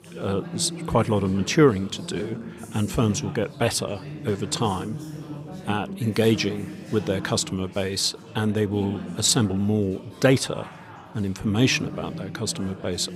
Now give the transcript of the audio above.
uh, quite a lot of maturing to do, and firms will get better over time at engaging with their customer base and they will assemble more data and information about their customer base